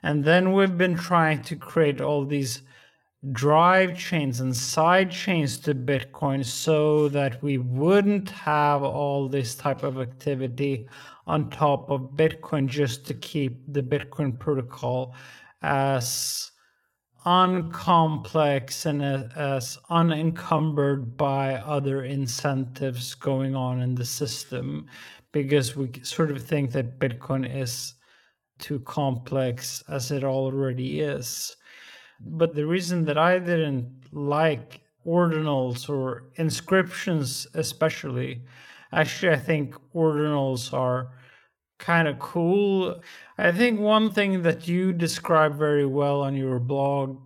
And then we've been trying to create all these drive chains and side chains to Bitcoin so that we wouldn't have all this type of activity on top of Bitcoin just to keep the Bitcoin protocol as uncomplex and as unencumbered by other incentives going on in the system because we sort of think that Bitcoin is. Too complex as it already is. But the reason that I didn't like ordinals or inscriptions, especially. Actually, I think ordinals are kind of cool. I think one thing that you describe very well on your blog,